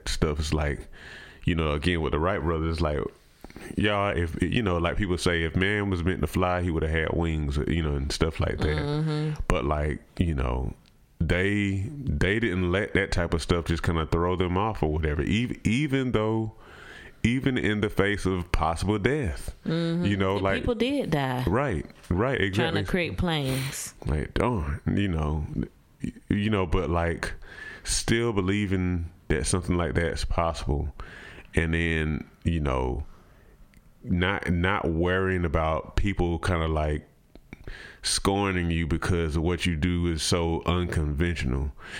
stuff it's like you know, again with the Wright brothers, like y'all, if you know, like people say, if man was meant to fly, he would have had wings, you know, and stuff like that. Mm-hmm. But like you know, they they didn't let that type of stuff just kind of throw them off or whatever. Even even though, even in the face of possible death, mm-hmm. you know, if like people did die, right, right, exactly. trying to create planes, like darn, oh, you know, you know, but like still believing that something like that's possible. And then you know not not worrying about people kind of like scorning you because of what you do is so unconventional